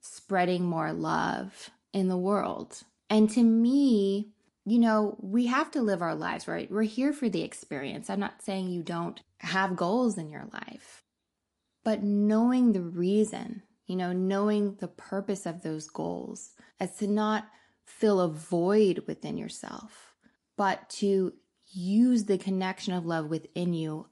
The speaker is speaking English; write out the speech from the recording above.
spreading more love in the world. And to me, you know, we have to live our lives, right? We're here for the experience. I'm not saying you don't have goals in your life, but knowing the reason, you know, knowing the purpose of those goals as to not fill a void within yourself, but to use the connection of love within you